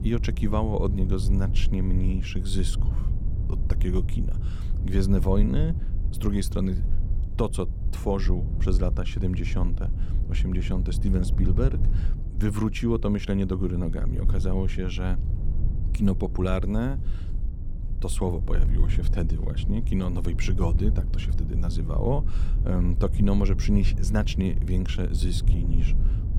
i oczekiwało od niego znacznie mniejszych zysków od takiego kina. Gwiezdne wojny. Z drugiej strony, to co Tworzył przez lata 70., 80. Steven Spielberg, wywróciło to myślenie do góry nogami. Okazało się, że kino popularne, to słowo pojawiło się wtedy właśnie, kino nowej przygody, tak to się wtedy nazywało, to kino może przynieść znacznie większe zyski niż